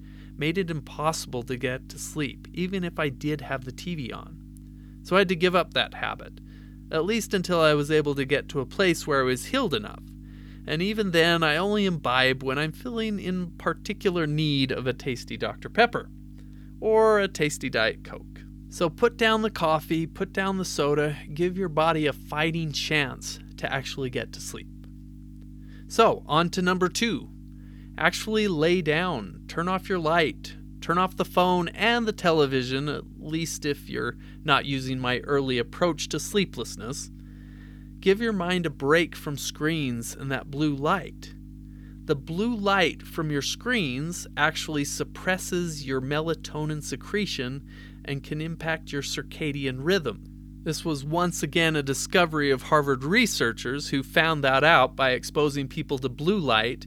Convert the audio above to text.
Made it impossible to get to sleep, even if I did have the TV on. So I had to give up that habit, at least until I was able to get to a place where I was healed enough. And even then, I only imbibe when I'm feeling in particular need of a tasty Dr. Pepper or a tasty Diet Coke. So put down the coffee, put down the soda, give your body a fighting chance to actually get to sleep. So on to number two. Actually, lay down, turn off your light, turn off the phone and the television, at least if you're not using my early approach to sleeplessness. Give your mind a break from screens and that blue light. The blue light from your screens actually suppresses your melatonin secretion and can impact your circadian rhythm. This was once again a discovery of Harvard researchers who found that out by exposing people to blue light